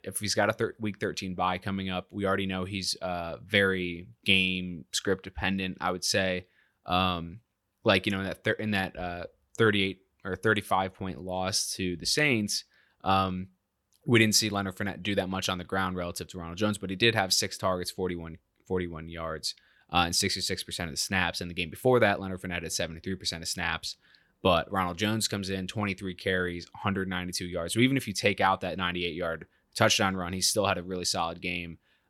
if he's got a thir- week 13 bye coming up, we already know he's uh, very game script dependent. I would say, um, like you know, that in that, thir- in that uh, 38 or 35 point loss to the Saints, um, we didn't see Leonard Fournette do that much on the ground relative to Ronald Jones, but he did have six targets, 41 41 yards, uh, and 66 percent of the snaps in the game before that. Leonard Fournette had 73 percent of snaps. But Ronald Jones comes in, 23 carries, 192 yards. So even if you take out that 98 yard touchdown run, he still had a really solid game.